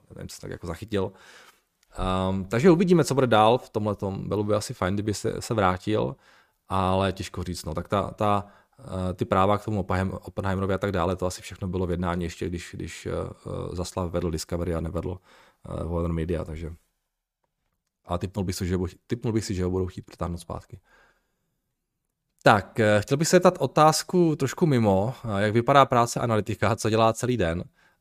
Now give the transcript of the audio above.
nevím, co se tak jako zachytil. Um, takže uvidíme, co bude dál v tomhle. Bylo by asi fajn, kdyby se, se, vrátil, ale těžko říct. No, tak ta, ta ty práva k tomu Oppenheimerovi a tak dále, to asi všechno bylo v jednání, ještě když, když uh, Zaslav vedl Discovery a nevedl uh, Modern Media. Takže. A typnul bych, si, že, typnul bych si, že ho budou chtít protáhnout zpátky. Tak, chtěl bych se tát otázku trošku mimo, jak vypadá práce analytika, co dělá celý den.